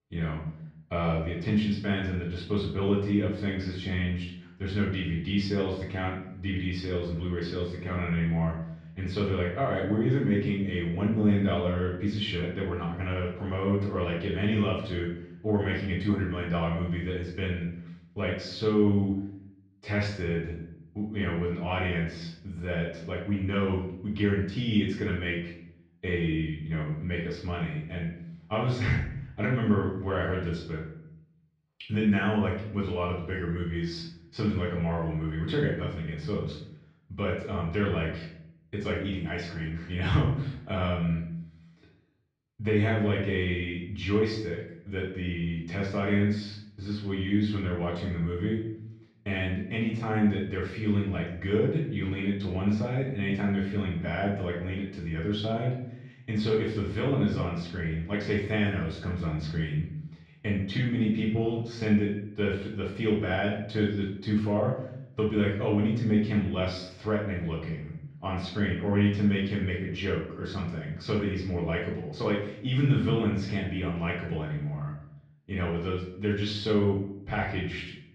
you know, uh, the attention spans and the disposability of things has changed. There's no DVD sales to count, DVD sales and Blu ray sales to count on anymore. And so they're like, all right, we're either making a $1 million piece of shit that we're not going to promote or like give any love to, or we're making a $200 million movie that has been like so tested you know with an audience that like we know we guarantee it's going to make a you know make us money and i was i don't remember where i heard this but that now like with a lot of the bigger movies something like a marvel movie which i got nothing against those but um they're like it's like eating ice cream you know um they have like a joystick that the test audiences will we'll use when they're watching the movie And anytime that they're feeling like good, you lean it to one side, and anytime they're feeling bad, they like lean it to the other side. And so, if the villain is on screen, like say Thanos comes on screen, and too many people send it the the feel bad to the too far, they'll be like, "Oh, we need to make him less threatening looking on screen, or we need to make him make a joke or something so that he's more likable." So like even the villains can't be unlikable anymore, you know. With those, they're just so packaged